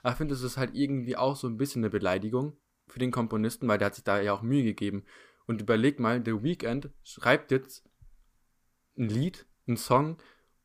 Aber ich finde, es ist halt irgendwie auch so ein bisschen eine Beleidigung für den Komponisten, weil der hat sich da ja auch Mühe gegeben. Und überlegt mal, The Weeknd schreibt jetzt ein Lied, einen Song